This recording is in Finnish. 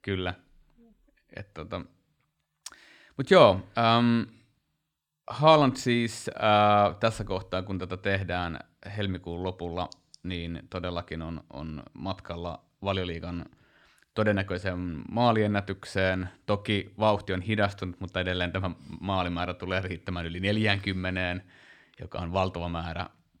Kyllä. Että, mutta joo, ähm, Haaland siis äh, tässä kohtaa, kun tätä tehdään helmikuun lopulla, niin todellakin on, on matkalla valioliikan todennäköiseen maaliennätykseen. Toki vauhti on hidastunut, mutta edelleen tämä maalimäärä tulee riittämään yli 40, joka on valtava määrä.